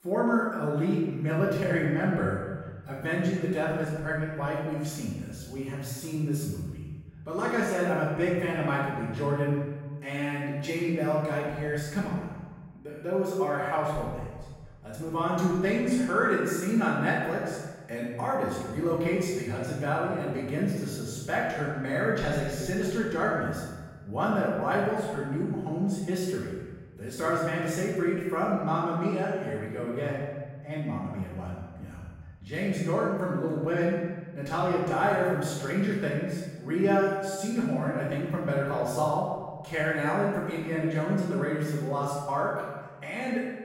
former elite military member avenging the death of his pregnant wife we've seen this we have seen this movie but like i said i'm a big fan of michael b jordan and jamie bell guy pearce come on Th- those are household names let's move on to things heard and seen on netflix an artist relocates to the Hudson Valley and begins to suspect her marriage has a sinister darkness, one that rivals her new home's history. This stars Amanda Seyfried from Mamma Mia. Here we go again. And Mamma Mia won, you know. James Norton from Little Women. Natalia Dyer from Stranger Things. Rhea Seahorn, I think, from Better Call Saul. Karen Allen from Indiana Jones and the Raiders of the Lost Ark. And